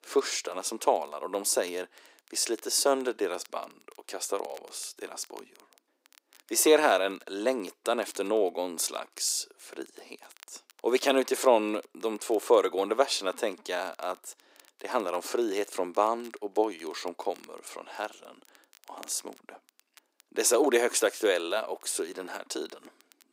förstarna som talar, och de säger Vi sliter sönder deras band och kastar av oss deras bojor. Vi ser här en längtan efter någon slags frihet. Och vi kan utifrån de två föregående verserna tänka att det handlar om frihet från band och bojor som kommer från Herren och hans moder. Dessa ord är högst aktuella också i den här tiden.